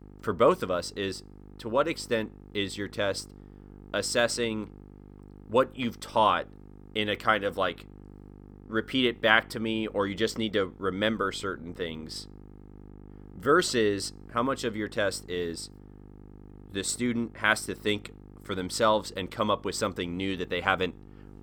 for both of us is to what extent is your test assessing what you've taught in a kind of like repeat it back to me or you just need to remember certain things versus how much of your test is the student has to think for themselves and come up with something new that they haven't